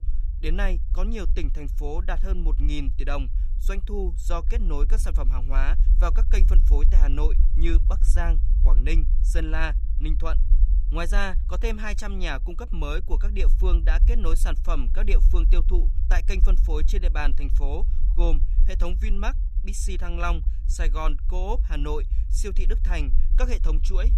đến nay có nhiều tỉnh thành phố đạt hơn 1.000 tỷ đồng doanh thu do kết nối các sản phẩm hàng hóa vào các kênh phân phối tại Hà Nội như Bắc Giang, Quảng Ninh, Sơn La, Ninh Thuận. Ngoài ra, có thêm 200 nhà cung cấp mới của các địa phương đã kết nối sản phẩm các địa phương tiêu thụ tại kênh phân phối trên địa bàn thành phố, gồm hệ thống Vinmark, BC Thăng Long, Sài Gòn Cô op Hà Nội, siêu thị Đức Thành, các hệ thống chuỗi